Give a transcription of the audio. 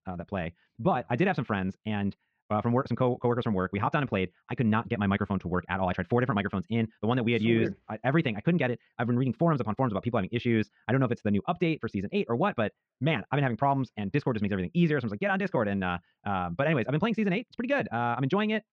uh, that play but i did have some friends and uh, from work some co- co-workers from work we hopped on and played I could not get my microphone to work at all. I tried four different microphones. In the one that we had so used, I, everything. I couldn't get it. I've been reading forums upon forums about people having issues. I don't know if it's the new update for season eight or what, but man, I've been having problems. And Discord just makes everything easier. So I'm just like, get on Discord. And uh, uh but, anyways, I've been playing season eight. It's pretty good. Uh, I'm enjoying it.